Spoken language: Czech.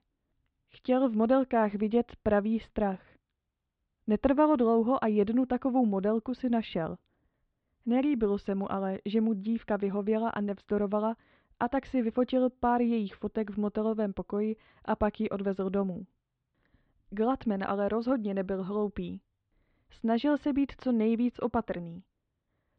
Chtěl v modelkách vidět pravý strach. Netrvalo dlouho a jednu takovou modelku si našel. Nelíbilo se mu ale, že mu dívka vyhověla a nevzdorovala a tak si vyfotil pár jejich fotek v motelovém pokoji a pak ji odvezl domů. Glatman ale rozhodně nebyl hloupý. Snažil se být co nejvíc opatrný.